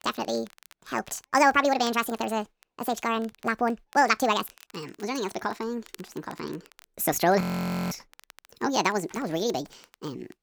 Definitely helped. Although it probably would have been interesting if there was a, a safety car in lap one. Well, lap two, I guess. Um, was there anything else about qualifying? Interesting qualifying. So Stroll shunt. Oh yeah, that was that was really big. Um,